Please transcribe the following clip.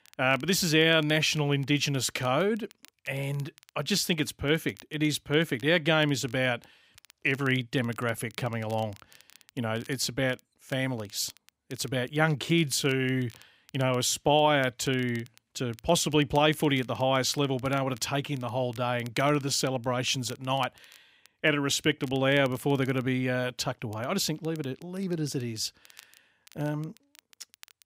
Uh, but this is our national Indigenous code, and I just think it's perfect. It is perfect. Our game is about every demographic coming along. You know, it's about families. It's about young kids who, you know, aspire to to possibly play footy at the highest level, but are able to take in the whole day and go to the celebrations at night at a respectable hour before they're going to be uh, tucked away. I just think leave it. Leave it as it is. Um,